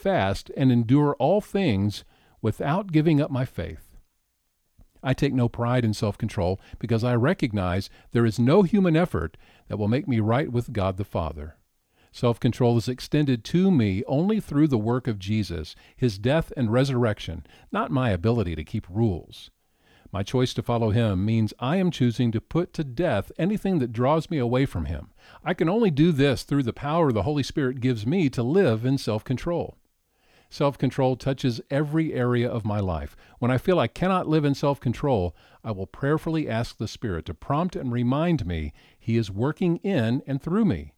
and endure all things without giving up my faith. I take no pride in self-control because I recognize there is no human effort that will make me right with God the Father. Self-control is extended to me only through the work of Jesus, His death and resurrection, not my ability to keep rules. My choice to follow Him means I am choosing to put to death anything that draws me away from Him. I can only do this through the power the Holy Spirit gives me to live in self-control. Self control touches every area of my life. When I feel I cannot live in self control, I will prayerfully ask the Spirit to prompt and remind me He is working in and through me.